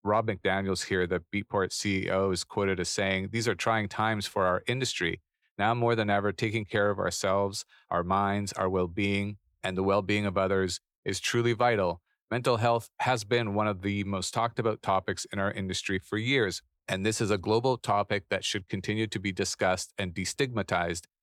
Rob McDaniels here, the Beatport CEO, is quoted as saying these are trying times for our industry. Now more than ever, taking care of ourselves, our minds, our well-being, and the well-being of others is truly vital. Mental health has been one of the most talked about topics in our industry for years, and this is a global topic that should continue to be discussed and destigmatized.